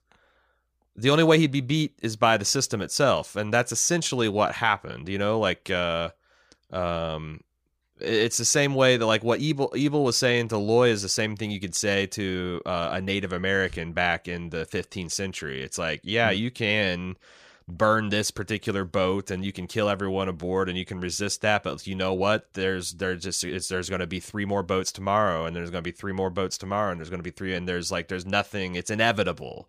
The only way he'd be beat is by the system itself, and that's essentially what happened, you know, like, uh, um. It's the same way that, like, what evil evil was saying to Loy is the same thing you could say to uh, a Native American back in the 15th century. It's like, yeah, you can burn this particular boat, and you can kill everyone aboard, and you can resist that. But you know what? There's, there's just, there's going to be three more boats tomorrow, and there's going to be three more boats tomorrow, and there's going to be three, and there's like, there's nothing. It's inevitable.